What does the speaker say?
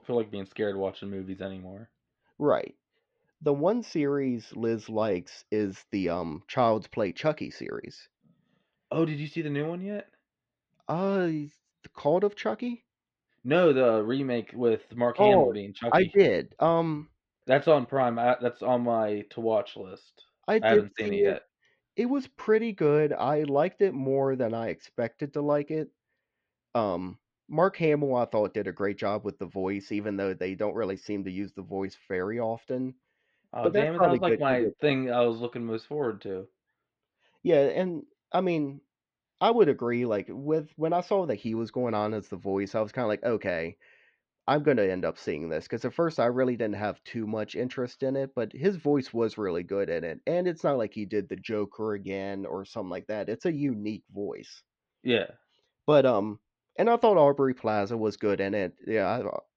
feel like being scared watching movies anymore. Right. The one series Liz likes is the um, Child's Play Chucky series. Oh, did you see the new one yet? Uh the called of Chucky. No, the remake with Mark oh, Hamill and Chucky. I did. Um, that's on Prime. I, that's on my to watch list. I, I haven't seen it yet. It, it was pretty good. I liked it more than I expected to like it. Um, Mark Hamill, I thought, did a great job with the voice, even though they don't really seem to use the voice very often. Oh, but damn that's it, that was good like my too. thing. I was looking most forward to. Yeah, and I mean. I would agree like with when I saw that he was going on as the voice, I was kind of like, okay, I'm going to end up seeing this cuz at first I really didn't have too much interest in it, but his voice was really good in it. And it's not like he did the Joker again or something like that. It's a unique voice. Yeah. But um and I thought Aubrey Plaza was good in it. Yeah, I